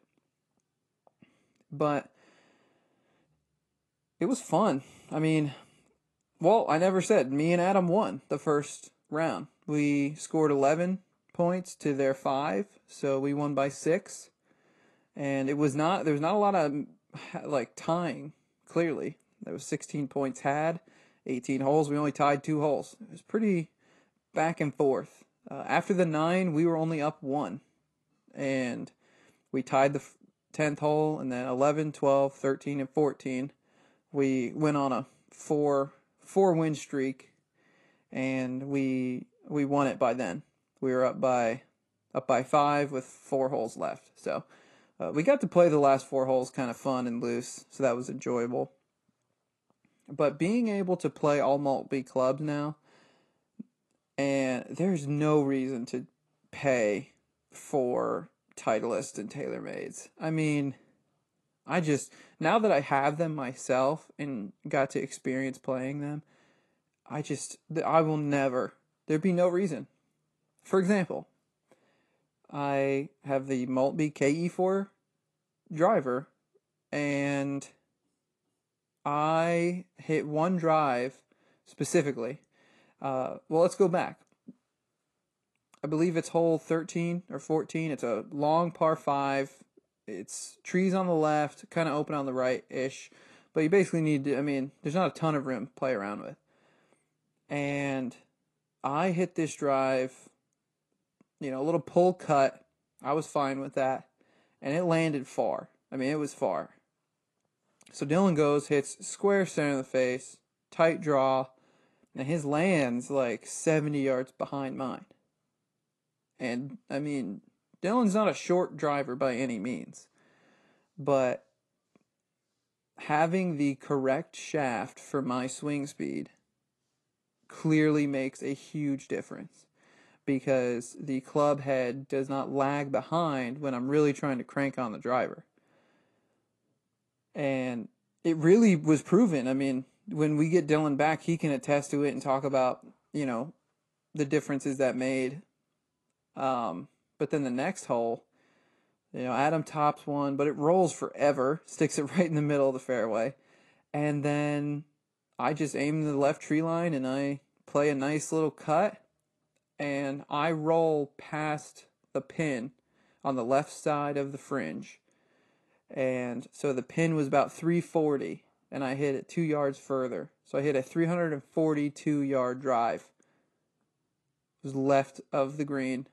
but it was fun i mean well i never said me and adam won the first round we scored 11 points to their 5 so we won by 6 and it was not there was not a lot of like tying clearly there was 16 points had 18 holes we only tied two holes it was pretty back and forth uh, after the 9 we were only up 1 and we tied the 10th f- hole and then 11 12 13 and 14 we went on a four four-win streak and we we won it by then we were up by, up by 5 with four holes left so uh, we got to play the last four holes kind of fun and loose so that was enjoyable but being able to play all maltby clubs now and there's no reason to pay for Titleist and TaylorMades. I mean, I just, now that I have them myself and got to experience playing them, I just, I will never, there'd be no reason. For example, I have the Maltby KE4 driver and I hit one drive specifically. Uh, well, let's go back. I believe it's hole 13 or 14. It's a long par 5. It's trees on the left, kind of open on the right ish. But you basically need to, I mean, there's not a ton of room to play around with. And I hit this drive, you know, a little pull cut. I was fine with that. And it landed far. I mean, it was far. So Dylan goes, hits square center of the face, tight draw. Now, his land's like 70 yards behind mine. And I mean, Dylan's not a short driver by any means. But having the correct shaft for my swing speed clearly makes a huge difference because the club head does not lag behind when I'm really trying to crank on the driver. And it really was proven. I mean,. When we get Dylan back, he can attest to it and talk about, you know, the differences that made. Um, but then the next hole, you know, Adam tops one, but it rolls forever, sticks it right in the middle of the fairway. And then I just aim the left tree line and I play a nice little cut and I roll past the pin on the left side of the fringe. And so the pin was about 340. And I hit it two yards further, so I hit a three hundred and forty-two yard drive. It was left of the green.